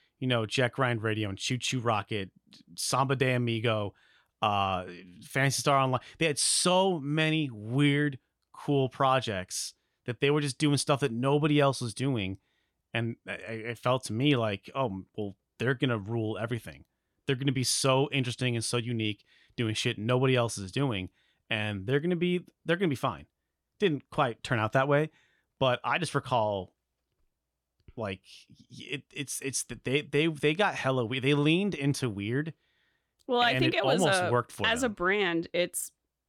you know, Jack Ryan Radio and Choo Choo Rocket, Samba de Amigo, Fancy uh, Star Online. They had so many weird, cool projects that they were just doing stuff that nobody else was doing. And it felt to me like, oh, well, they're going to rule everything they're going to be so interesting and so unique doing shit nobody else is doing and they're going to be they're going to be fine didn't quite turn out that way but i just recall like it, it's it's that they they they got hello they leaned into weird well i think it, it was a, worked for as them. a brand it's